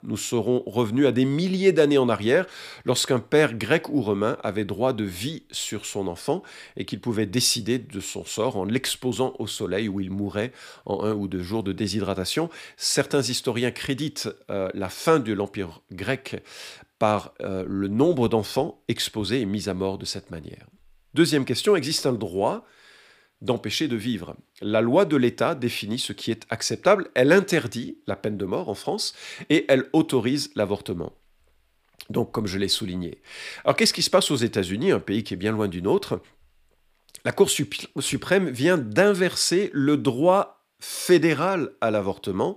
nous serons revenus à des milliers d'années en arrière, lorsqu'un père grec ou romain avait droit de vie sur son enfant et qu'il pouvait décider de son sort en l'exposant au soleil où il mourait en un ou deux jours de déshydratation. Certains historiens créditent la fin de l'Empire grec par le nombre d'enfants exposés et mis à mort de cette manière. Deuxième question existe un droit d'empêcher de vivre. La loi de l'État définit ce qui est acceptable, elle interdit la peine de mort en France et elle autorise l'avortement. Donc comme je l'ai souligné. Alors qu'est-ce qui se passe aux États-Unis, un pays qui est bien loin d'une autre? La Cour suprême vient d'inverser le droit fédéral à l'avortement,